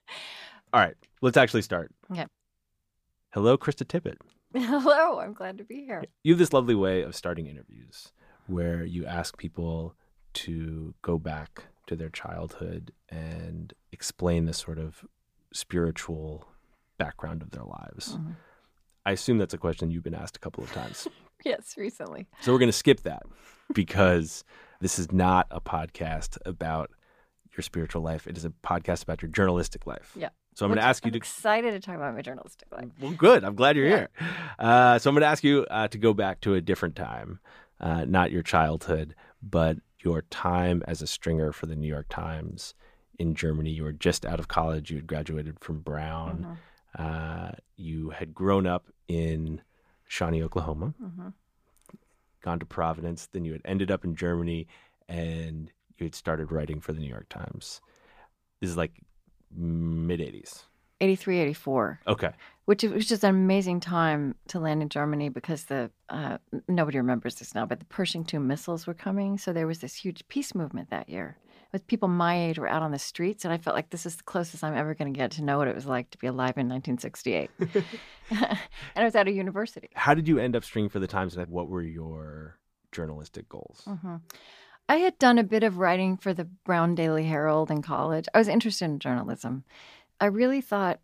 all right let's actually start yeah. Hello, Krista Tippett. Hello, I'm glad to be here. You have this lovely way of starting interviews where you ask people to go back to their childhood and explain the sort of spiritual background of their lives. Mm-hmm. I assume that's a question you've been asked a couple of times. yes, recently. So we're going to skip that because this is not a podcast about your spiritual life, it is a podcast about your journalistic life. Yeah. So, I'm going to ask you just, to... Excited to talk about my journalistic life. Well, good. I'm glad you're yeah. here. Uh, so, I'm going to ask you uh, to go back to a different time, uh, not your childhood, but your time as a stringer for the New York Times in Germany. You were just out of college. You had graduated from Brown. Mm-hmm. Uh, you had grown up in Shawnee, Oklahoma, mm-hmm. gone to Providence, then you had ended up in Germany and you had started writing for the New York Times. This is like mid-80s 8384 okay which was just an amazing time to land in germany because the uh, nobody remembers this now but the pershing two missiles were coming so there was this huge peace movement that year with people my age were out on the streets and i felt like this is the closest i'm ever going to get to know what it was like to be alive in 1968 and i was at a university how did you end up stringing for the times and what were your journalistic goals mm-hmm. I had done a bit of writing for the Brown Daily Herald in college. I was interested in journalism. I really thought